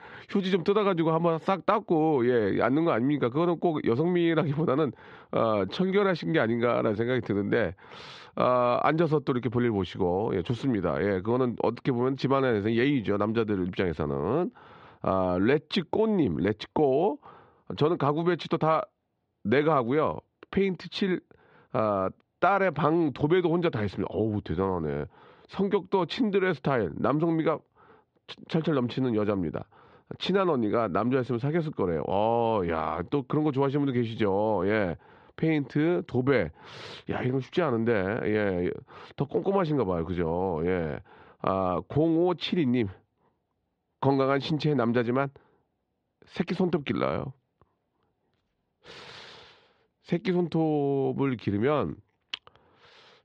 휴지 좀 뜯어가지고 한번 싹 닦고 예 앉는 거 아닙니까 그거는 꼭 여성미라기보다는 어 청결하신 게 아닌가라는 생각이 드는데 어 앉아서 또 이렇게 볼일 보시고 예 좋습니다 예 그거는 어떻게 보면 집안에 대해서 예의죠 남자들 입장에서는 아 렛츠 꽃님 렛츠 고 저는 가구 배치도 다 내가 하고요 페인트 칠아 딸의 방 도배도 혼자 다 했습니다. 어우 대단하네. 성격도 친들의 스타일. 남성미가 철철 넘치는 여자입니다. 친한 언니가 남자였으면 사귀었을 거래요. 어, 야또 그런 거 좋아하시는 분들 계시죠? 예, 페인트 도배. 야이건 쉽지 않은데 예더 꼼꼼하신가 봐요. 그죠? 예, 아 0572님 건강한 신체의 남자지만 새끼 손톱 길러요. 새끼 손톱을 기르면.